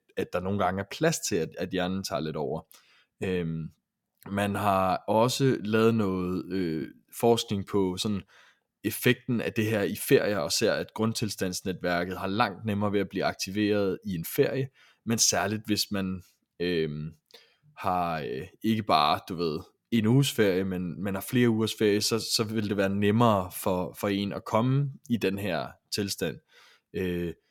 at der nogle gange er plads til, at, at hjernen tager lidt over. Øhm, man har også lavet noget øh, forskning på sådan effekten af det her i ferier, og ser, at grundtilstandsnetværket har langt nemmere ved at blive aktiveret i en ferie. Men særligt, hvis man øh, har øh, ikke bare, du ved, en uges ferie, men man har flere ugers ferie, så, så vil det være nemmere for, for en at komme i den her tilstand. Øh,